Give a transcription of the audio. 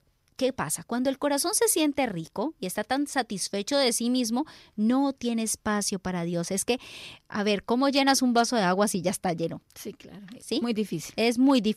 qué pasa cuando el corazón se siente rico y está tan satisfecho de sí mismo no tiene espacio para dios es que a ver cómo llenas un vaso de agua si ya está lleno sí claro sí muy difícil es muy